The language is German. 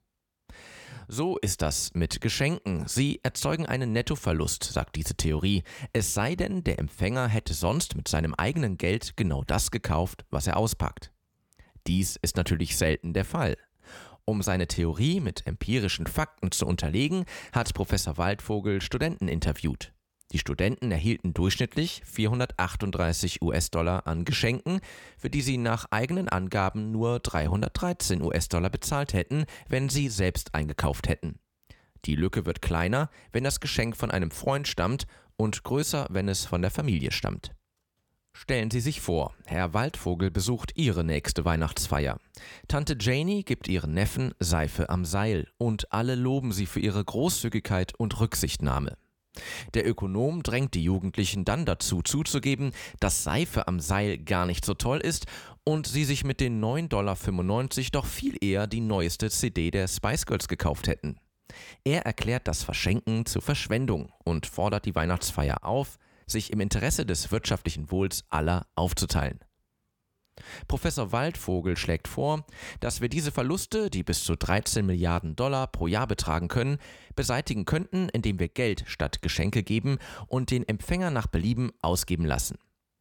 So ist das mit Geschenken. Sie erzeugen einen Nettoverlust, sagt diese Theorie. Es sei denn, der Empfänger hätte sonst mit seinem eigenen Geld genau das gekauft, was er auspackt. Dies ist natürlich selten der Fall. Um seine Theorie mit empirischen Fakten zu unterlegen, hat Professor Waldvogel Studenten interviewt. Die Studenten erhielten durchschnittlich 438 US-Dollar an Geschenken, für die sie nach eigenen Angaben nur 313 US-Dollar bezahlt hätten, wenn sie selbst eingekauft hätten. Die Lücke wird kleiner, wenn das Geschenk von einem Freund stammt, und größer, wenn es von der Familie stammt. Stellen Sie sich vor, Herr Waldvogel besucht Ihre nächste Weihnachtsfeier. Tante Janie gibt Ihren Neffen Seife am Seil und alle loben Sie für Ihre Großzügigkeit und Rücksichtnahme. Der Ökonom drängt die Jugendlichen dann dazu, zuzugeben, dass Seife am Seil gar nicht so toll ist und Sie sich mit den 9,95 Dollar doch viel eher die neueste CD der Spice Girls gekauft hätten. Er erklärt das Verschenken zur Verschwendung und fordert die Weihnachtsfeier auf, sich im Interesse des wirtschaftlichen Wohls aller aufzuteilen. Professor Waldvogel schlägt vor, dass wir diese Verluste, die bis zu 13 Milliarden Dollar pro Jahr betragen können, beseitigen könnten, indem wir Geld statt Geschenke geben und den Empfänger nach Belieben ausgeben lassen.